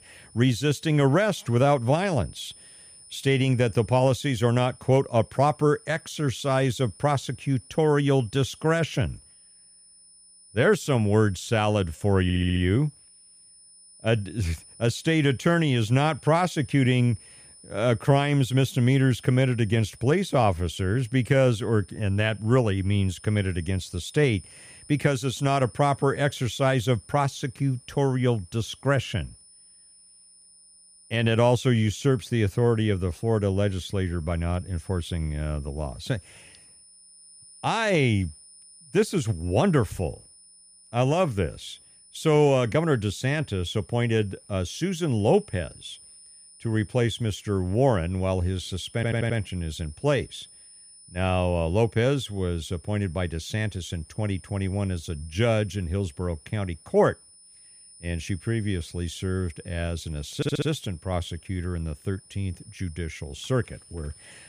resisting arrest without violence, stating that the policies are not, quote, a proper exercise of prosecutorial discretion. There's some word salad for you. A, a state attorney is not prosecuting uh, crimes misdemeanors committed against police officers because, or and that really means committed against the state, because it's not a proper exercise of prosecutorial discretion. And it also usurps the authority of the Florida legislature by not enforcing uh, the law. So I, this is wonderful. I love this. So, uh, Governor DeSantis appointed uh, Susan Lopez to replace Mr. Warren while his suspension is in place. Now, uh, Lopez was appointed by DeSantis in 2021 as a judge in Hillsborough County Court, and she previously served as an assistant prosecutor in the 13th Judicial Circuit, where